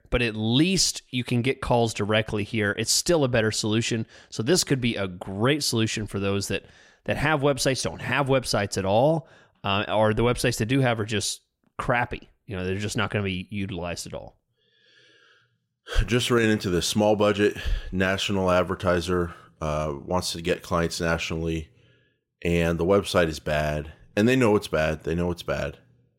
but at least you can get calls directly here. It's still a better solution. So this could be a great solution for those that that have websites, don't have websites at all, uh, or the websites that do have are just crappy. You know, they're just not going to be utilized at all. Just ran into this small budget national advertiser uh, wants to get clients nationally, and the website is bad. And they know it's bad. They know it's bad.